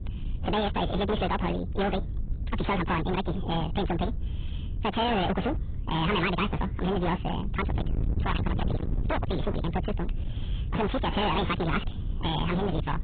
tilbage efter et, et lidt mislykket ophold i, i OB og fik solgt ham for en, en rigtig øh, pæn sum penge. Så jeg taget Æh, ham er jeg meget begejstret for. Ham hentede vi også øh, transferfrit, og tror han kommer til at blive en stor profil i Superligaen på et tidspunkt. Og så den sidste jeg har taget er rent faktisk Mikkel Rask. Æh, ham hentede vi for,